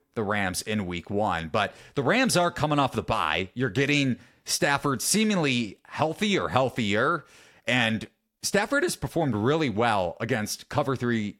the Rams in week one, but the Rams are coming off the bye. You're getting. Stafford seemingly healthy or healthier. And Stafford has performed really well against cover three